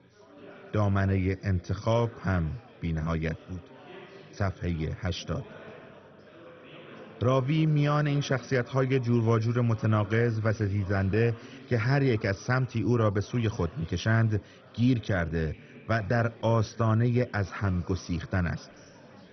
دامنه انتخاب هم بینهایت بود. صفحه 80. راوی میان این شخصیت های جور و جور متناقض و ستیزنده که هر یک از سمتی او را به سوی خود میکشند گیر کرده و در آستانه از هم گسیختن است.